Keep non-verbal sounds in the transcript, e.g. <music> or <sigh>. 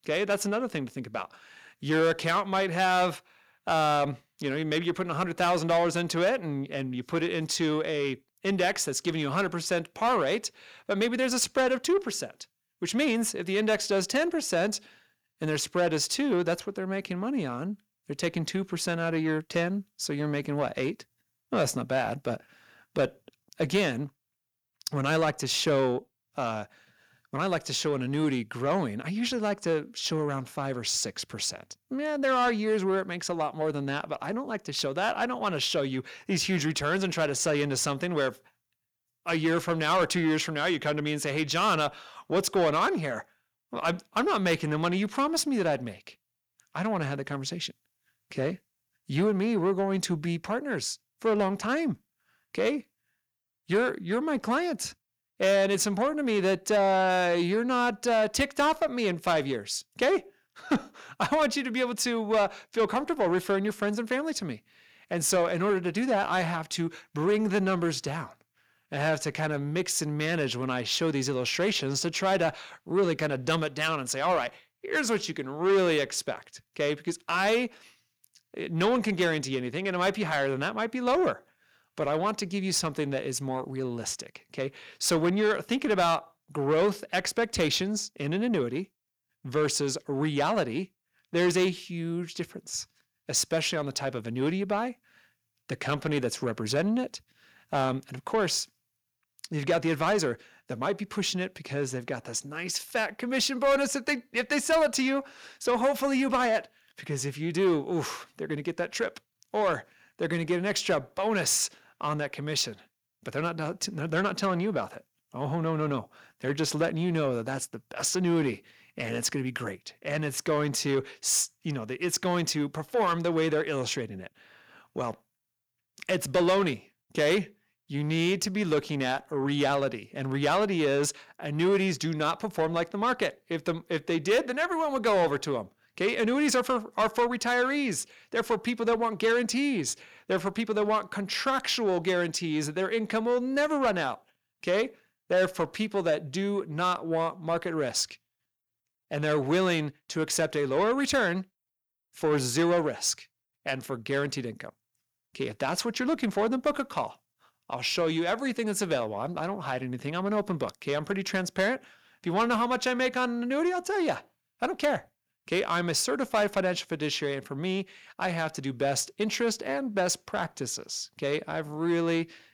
okay? That's another thing to think about. Your account might have, um, you know, maybe you're putting $100,000 into it and, and you put it into a index that's giving you 100% par rate, but maybe there's a spread of 2%, which means if the index does 10% and their spread is two, that's what they're making money on. They're taking two percent out of your ten, so you're making what eight? Well, that's not bad, but, but again, when I like to show, uh, when I like to show an annuity growing, I usually like to show around five or six percent. Yeah, there are years where it makes a lot more than that, but I don't like to show that. I don't want to show you these huge returns and try to sell you into something where a year from now or two years from now you come to me and say, Hey, John, uh, what's going on here? Well, I'm I'm not making the money you promised me that I'd make. I don't want to have that conversation. Okay, you and me—we're going to be partners for a long time. Okay, you're you're my client, and it's important to me that uh, you're not uh, ticked off at me in five years. Okay, <laughs> I want you to be able to uh, feel comfortable referring your friends and family to me, and so in order to do that, I have to bring the numbers down. I have to kind of mix and manage when I show these illustrations to try to really kind of dumb it down and say, "All right, here's what you can really expect." Okay, because I. No one can guarantee anything, and it might be higher than that, might be lower. But I want to give you something that is more realistic. Okay, so when you're thinking about growth expectations in an annuity versus reality, there's a huge difference, especially on the type of annuity you buy, the company that's representing it, um, and of course, you've got the advisor that might be pushing it because they've got this nice fat commission bonus if they if they sell it to you. So hopefully, you buy it. Because if you do, ooh, they're going to get that trip, or they're going to get an extra bonus on that commission. But they're not—they're not telling you about it. Oh no, no, no! They're just letting you know that that's the best annuity, and it's going to be great, and it's going to—you know—it's going to perform the way they're illustrating it. Well, it's baloney. Okay, you need to be looking at reality, and reality is annuities do not perform like the market. If them, if they did, then everyone would go over to them. Okay, annuities are for are for retirees. They're for people that want guarantees. They're for people that want contractual guarantees that their income will never run out. Okay, they're for people that do not want market risk, and they're willing to accept a lower return for zero risk and for guaranteed income. Okay, if that's what you're looking for, then book a call. I'll show you everything that's available. I don't hide anything. I'm an open book. Okay, I'm pretty transparent. If you want to know how much I make on an annuity, I'll tell you. I don't care. Okay, I'm a certified financial fiduciary and for me, I have to do best interest and best practices. Okay? I've really